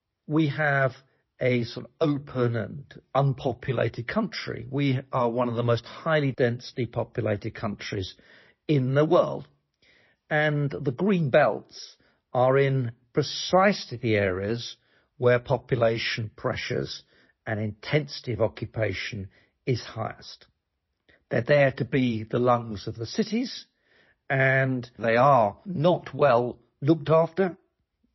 we have a sort of open and unpopulated country. We are one of the most highly densely populated countries in the world. And the green belts are in precisely the areas where population pressures and intensity of occupation is highest. They're there to be the lungs of the cities, and they are not well. Looked after,